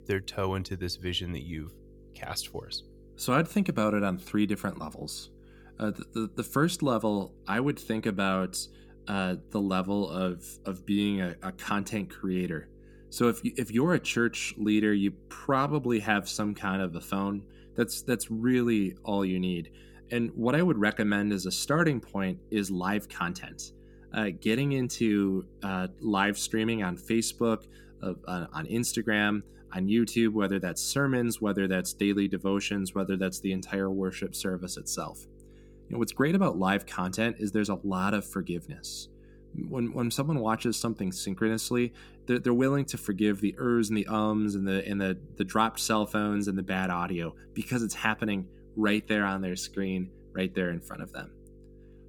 their toe into this vision that you've Cast force. So I'd think about it on three different levels. Uh, the, the, the first level I would think about uh, the level of of being a, a content creator. So if you, if you're a church leader, you probably have some kind of a phone. That's that's really all you need. And what I would recommend as a starting point is live content. Uh, getting into uh, live streaming on Facebook. Uh, on, on instagram on youtube whether that's sermons whether that's daily devotions whether that's the entire worship service itself you know what's great about live content is there's a lot of forgiveness when, when someone watches something synchronously they're, they're willing to forgive the errs and the ums and the and the, the dropped cell phones and the bad audio because it's happening right there on their screen right there in front of them